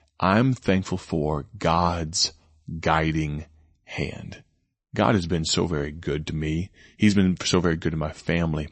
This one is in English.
I'm thankful for God's guiding hand. God has been so very good to me. He's been so very good to my family.